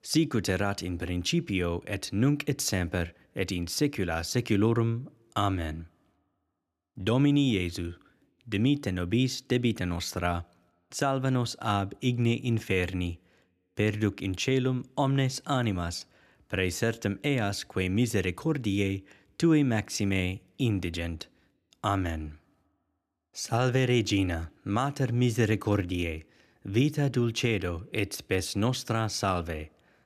sicut erat in principio et nunc et semper, et in saecula saeculorum. Amen. Domini Iesu, dimite nobis debita nostra, Salvanos ab igne inferni perduc in celum omnes animas praesertem eas quae misericordiae tuae maxime indigent amen salve regina mater misericordiae vita dulcedo et spes nostra salve